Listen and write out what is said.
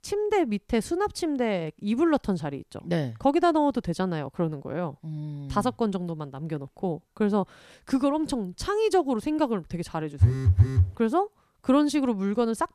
침대 밑에 수납침대 이불 넣던 자리 있죠 네. 거기다 넣어도 되잖아요 그러는 거예요 음. 다섯 건 정도만 남겨놓고 그래서 그걸 엄청 창의적으로 생각을 되게 잘 해주세요 그래서 그런 식으로 물건을